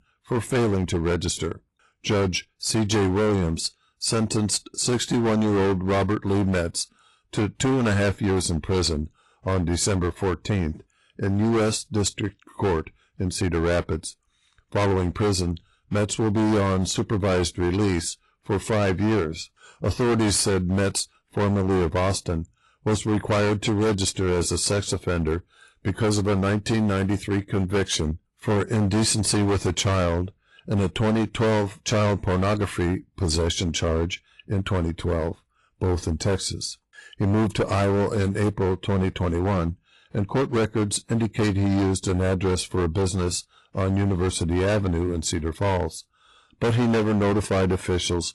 for failing to register. Judge C.J. Williams sentenced 61 year old Robert Lee Metz to two and a half years in prison on December 14th in U.S. District Court in Cedar Rapids. Following prison, Metz will be on supervised release for five years. Authorities said Metz, formerly of Austin, was required to register as a sex offender because of a 1993 conviction for indecency with a child and a 2012 child pornography possession charge in 2012, both in Texas. He moved to Iowa in April 2021, and court records indicate he used an address for a business on University Avenue in Cedar Falls, but he never notified officials